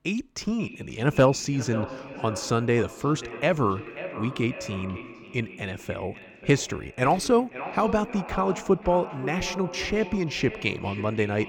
18 in the NFL season on Sunday, the first ever week 18 in NFL history? And also, how about the college football national championship game on Monday